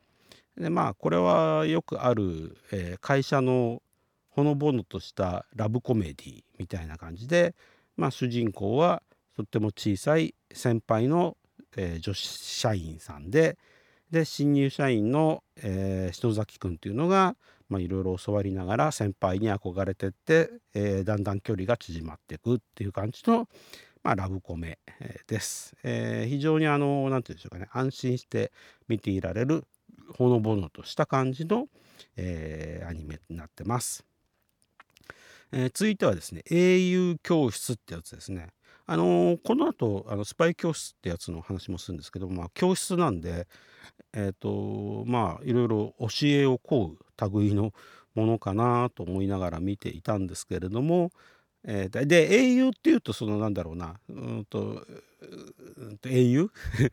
でまあこれはよくある、えー、会社のほのぼのとしたラブコメディみたいな感じで、まあ、主人公はとっても小さい先輩の、えー、女子社員さんでで新入社員の、えー、篠崎君っていうのがまあ、いろいろ教わりながら、先輩に憧れてって、ええー、だんだん距離が縮まっていくっていう感じの、まあ、ラブコメ、です、えー。非常に、あの、なんていうでしょうかね、安心して見ていられる、ほのぼのとした感じの、えー、アニメになってます。えー、続いててはでですね英雄教室ってやつです、ね、あのー、この後あとスパイ教室ってやつの話もするんですけど、まあ、教室なんでえっ、ー、とーまあいろいろ教えを請う類いのものかなと思いながら見ていたんですけれども、えー、で,で英雄っていうとそのなんだろうなうんとうんと英雄